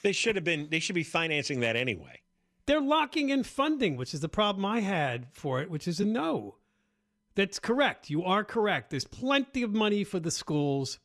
they should have been they should be financing that anyway they're locking in funding, which is the problem I had for it, which is a no. That's correct. You are correct. There's plenty of money for the schools,